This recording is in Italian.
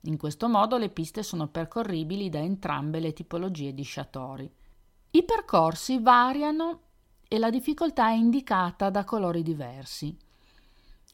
in questo modo, le piste sono percorribili da entrambe le tipologie di sciatori. I percorsi variano e la difficoltà è indicata da colori diversi.